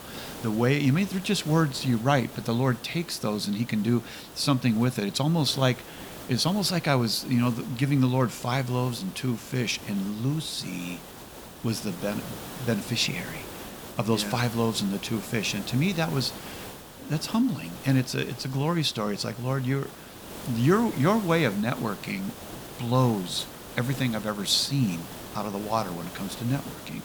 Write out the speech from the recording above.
the way you mean they're just words you write but the lord takes those and he can do something with it it's almost like it's almost like i was you know giving the lord five loaves and two fish and lucy was the ben- beneficiary of those yeah. five loaves and the two fish and to me that was that's humbling and it's a it's a glory story it's like lord your your your way of networking blows everything i've ever seen out of the water when it comes to networking